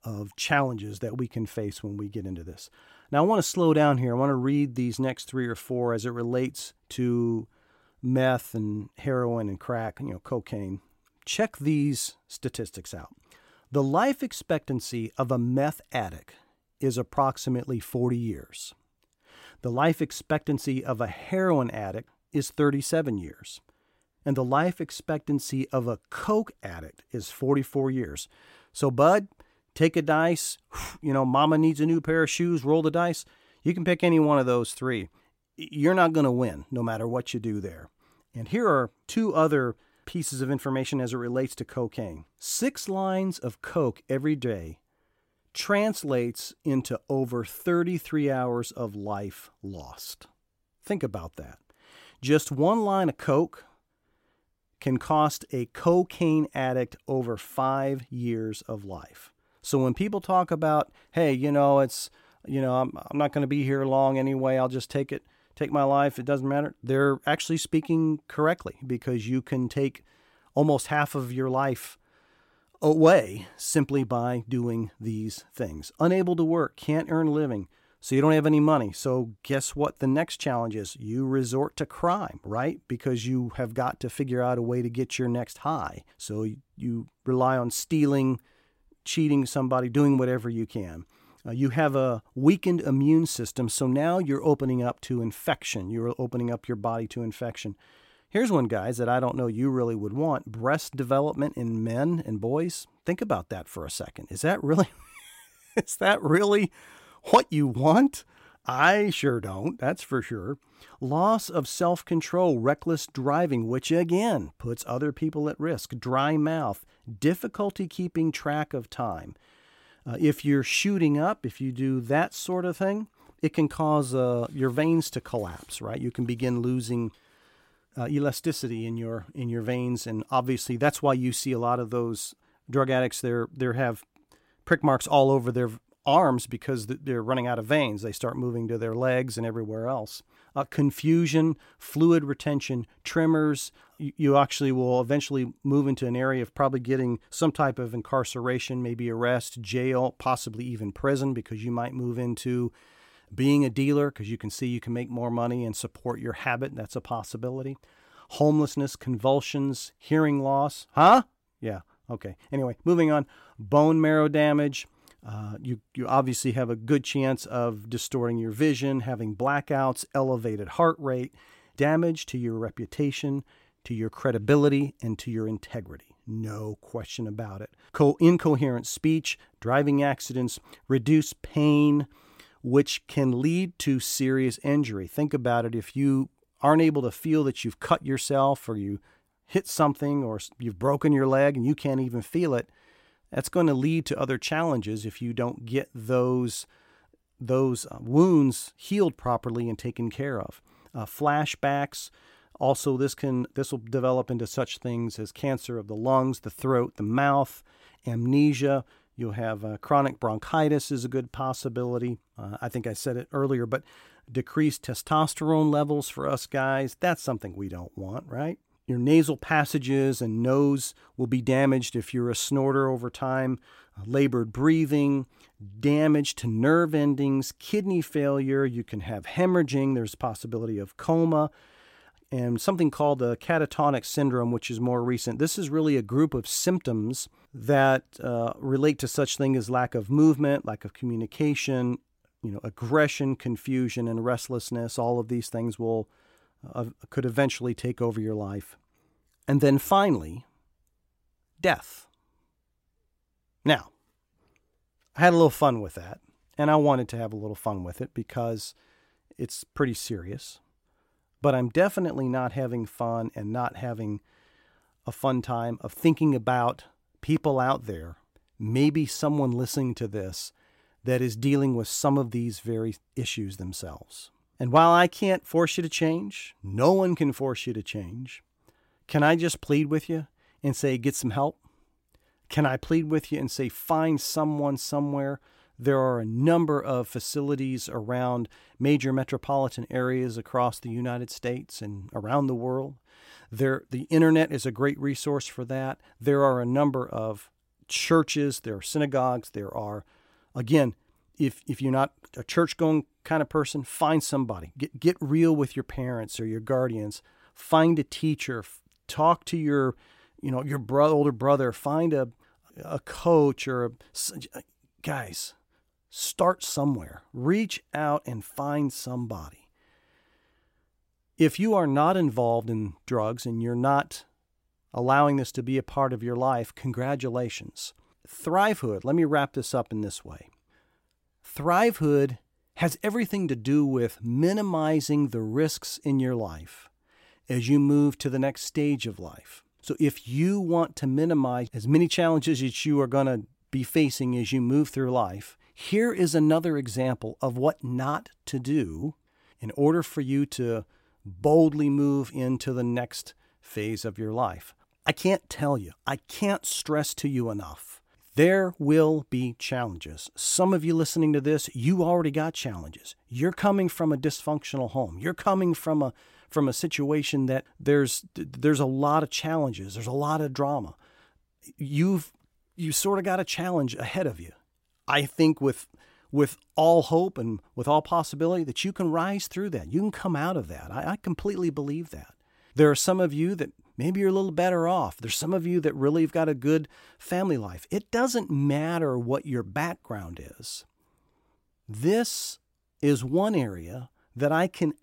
of challenges that we can face when we get into this. Now I want to slow down here. I want to read these next three or four as it relates to meth and heroin and crack and you know, cocaine. Check these statistics out. The life expectancy of a meth addict is approximately 40 years. The life expectancy of a heroin addict is 37 years. And the life expectancy of a coke addict is 44 years. So, Bud, take a dice. You know, mama needs a new pair of shoes, roll the dice. You can pick any one of those three. You're not going to win no matter what you do there. And here are two other pieces of information as it relates to cocaine six lines of coke every day. Translates into over 33 hours of life lost. Think about that. Just one line of Coke can cost a cocaine addict over five years of life. So when people talk about, hey, you know, it's, you know, I'm, I'm not going to be here long anyway. I'll just take it, take my life. It doesn't matter. They're actually speaking correctly because you can take almost half of your life away simply by doing these things unable to work can't earn a living so you don't have any money so guess what the next challenge is you resort to crime right because you have got to figure out a way to get your next high so you rely on stealing cheating somebody doing whatever you can uh, you have a weakened immune system so now you're opening up to infection you're opening up your body to infection Here's one guys that I don't know you really would want. Breast development in men and boys. Think about that for a second. Is that really Is that really what you want? I sure don't. That's for sure. Loss of self-control, reckless driving, which again puts other people at risk. Dry mouth, difficulty keeping track of time. Uh, if you're shooting up, if you do that sort of thing, it can cause uh, your veins to collapse, right? You can begin losing uh, elasticity in your in your veins. And obviously, that's why you see a lot of those drug addicts there. They have prick marks all over their arms because they're running out of veins. They start moving to their legs and everywhere else. Uh, confusion, fluid retention, tremors. You, you actually will eventually move into an area of probably getting some type of incarceration, maybe arrest, jail, possibly even prison, because you might move into being a dealer, because you can see you can make more money and support your habit. And that's a possibility. Homelessness, convulsions, hearing loss. Huh? Yeah. Okay. Anyway, moving on. Bone marrow damage. Uh, you, you obviously have a good chance of distorting your vision, having blackouts, elevated heart rate, damage to your reputation, to your credibility, and to your integrity. No question about it. Co- incoherent speech, driving accidents, reduced pain. Which can lead to serious injury. Think about it: if you aren't able to feel that you've cut yourself, or you hit something, or you've broken your leg and you can't even feel it, that's going to lead to other challenges if you don't get those those wounds healed properly and taken care of. Uh, flashbacks. Also, this can this will develop into such things as cancer of the lungs, the throat, the mouth, amnesia you'll have uh, chronic bronchitis is a good possibility uh, i think i said it earlier but decreased testosterone levels for us guys that's something we don't want right your nasal passages and nose will be damaged if you're a snorter over time uh, labored breathing damage to nerve endings kidney failure you can have hemorrhaging there's a possibility of coma and something called the catatonic syndrome which is more recent. This is really a group of symptoms that uh, relate to such things as lack of movement, lack of communication, you know, aggression, confusion and restlessness. All of these things will uh, could eventually take over your life. And then finally, death. Now, I had a little fun with that, and I wanted to have a little fun with it because it's pretty serious. But I'm definitely not having fun and not having a fun time of thinking about people out there, maybe someone listening to this that is dealing with some of these very issues themselves. And while I can't force you to change, no one can force you to change. Can I just plead with you and say, get some help? Can I plead with you and say, find someone somewhere? There are a number of facilities around major metropolitan areas across the United States and around the world. There, the internet is a great resource for that. There are a number of churches. There are synagogues. There are, again, if, if you're not a church going kind of person, find somebody. Get, get real with your parents or your guardians. Find a teacher. Talk to your you know, your bro- older brother. Find a, a coach or a. Guys. Start somewhere. Reach out and find somebody. If you are not involved in drugs and you're not allowing this to be a part of your life, congratulations. Thrivehood, let me wrap this up in this way. Thrivehood has everything to do with minimizing the risks in your life as you move to the next stage of life. So if you want to minimize as many challenges as you are going to be facing as you move through life, here is another example of what not to do in order for you to boldly move into the next phase of your life. I can't tell you, I can't stress to you enough, there will be challenges. Some of you listening to this, you already got challenges. You're coming from a dysfunctional home, you're coming from a, from a situation that there's, there's a lot of challenges, there's a lot of drama. You've you sort of got a challenge ahead of you. I think with, with all hope and with all possibility that you can rise through that. You can come out of that. I, I completely believe that. There are some of you that maybe you're a little better off. There's some of you that really have got a good family life. It doesn't matter what your background is. This is one area that I can